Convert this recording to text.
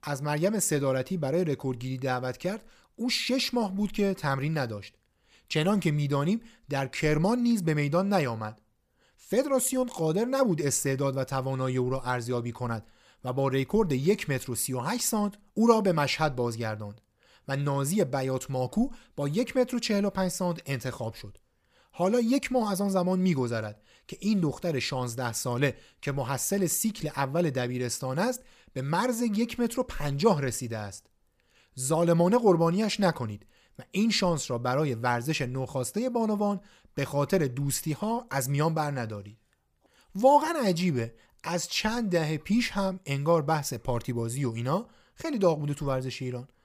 از مریم صدارتی برای رکوردگیری دعوت کرد او شش ماه بود که تمرین نداشت چنان که میدانیم در کرمان نیز به میدان نیامد فدراسیون قادر نبود استعداد و توانایی او را ارزیابی کند و با رکورد یک متر و سانت او را به مشهد بازگرداند و نازی بیات ماکو با یک متر و و سانت انتخاب شد حالا یک ماه از آن زمان می گذرد که این دختر 16 ساله که محصل سیکل اول دبیرستان است به مرز یک متر و رسیده است ظالمانه قربانیش نکنید و این شانس را برای ورزش نوخاسته بانوان به خاطر دوستی ها از میان بر ندارید واقعا عجیبه از چند دهه پیش هم انگار بحث پارتی بازی و اینا خیلی داغ بوده تو ورزش ایران